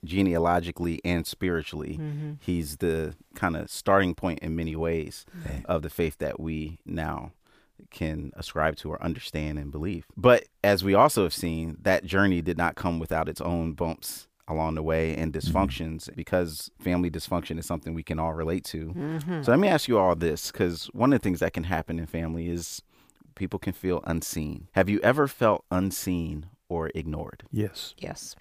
genealogically and spiritually mm-hmm. he's the kind of starting point in many ways okay. of the faith that we now can ascribe to or understand and believe but as we also have seen that journey did not come without its own bumps Along the way, and dysfunctions, mm-hmm. because family dysfunction is something we can all relate to. Mm-hmm. So, let me ask you all this because one of the things that can happen in family is people can feel unseen. Have you ever felt unseen or ignored? Yes. Yes.